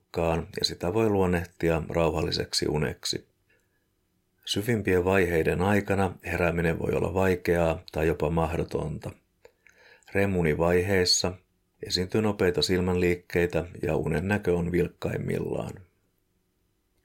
ja sitä voi luonnehtia rauhalliseksi uneksi. Syvimpien vaiheiden aikana herääminen voi olla vaikeaa tai jopa mahdotonta. Remunivaiheessa esiintyy nopeita silmänliikkeitä ja unen näkö on vilkkaimmillaan.